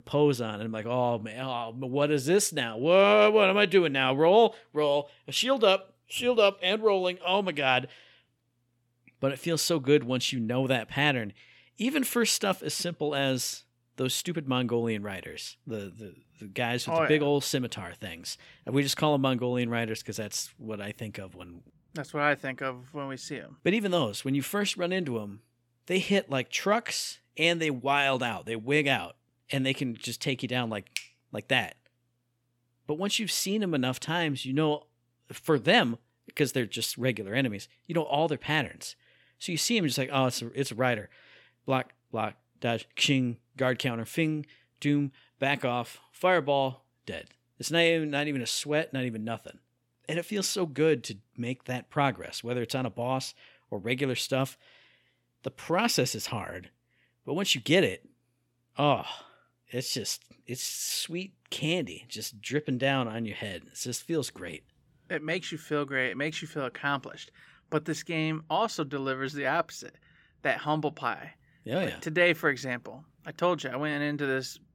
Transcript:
pose on and i'm like oh man oh, what is this now Whoa, what am i doing now roll roll and shield up shield up and rolling oh my god but it feels so good once you know that pattern. Even for stuff as simple as those stupid Mongolian riders, the the, the guys with oh, the yeah. big old scimitar things. And we just call them Mongolian riders because that's what I think of when. That's what I think of when we see them. But even those, when you first run into them, they hit like trucks and they wild out, they wig out, and they can just take you down like, like that. But once you've seen them enough times, you know, for them, because they're just regular enemies, you know all their patterns. So you see him just like, oh, it's a, it's a rider. Block, block, dodge, kung, guard counter, fing, doom, back off, fireball, dead. It's not even not even a sweat, not even nothing. And it feels so good to make that progress, whether it's on a boss or regular stuff. The process is hard, but once you get it, oh, it's just it's sweet candy just dripping down on your head. It just feels great. It makes you feel great. It makes you feel accomplished. But this game also delivers the opposite—that humble pie. Yeah, like yeah. Today, for example, I told you I went into this